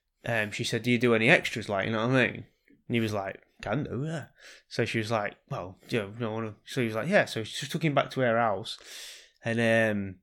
um she said, Do you do any extras like you know what I mean? And he was like, can do yeah." So she was like, well, yeah, you know, so he was like, yeah. So she took him back to her house and um,